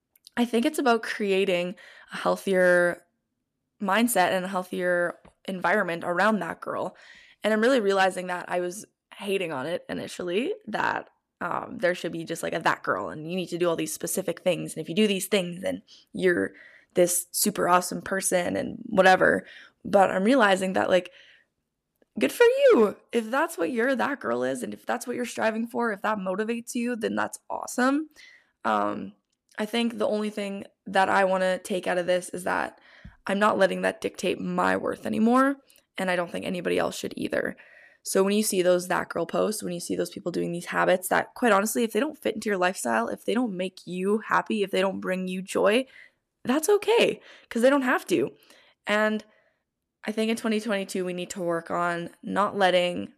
I think it's about creating a healthier mindset and a healthier environment around that girl. And I'm really realizing that I was hating on it initially that um, there should be just like a that girl and you need to do all these specific things. And if you do these things, then you're this super awesome person and whatever. But I'm realizing that like, good for you. If that's what your that girl is, and if that's what you're striving for, if that motivates you, then that's awesome. Um I think the only thing that I want to take out of this is that I'm not letting that dictate my worth anymore. And I don't think anybody else should either. So when you see those that girl posts, when you see those people doing these habits, that quite honestly, if they don't fit into your lifestyle, if they don't make you happy, if they don't bring you joy, that's okay because they don't have to. And I think in 2022, we need to work on not letting